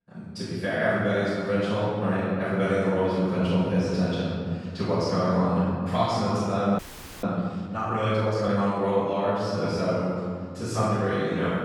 and to be fair everybody is provincial right everybody in the world is provincial and pays attention to what's going on proximate to them and not really to what's going on in the world at large so, so to some degree you know